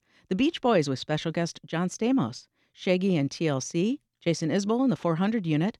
The Beach Boys with special guest John Stamos, Shaggy and TLC, Jason Isbell and the 400 Unit,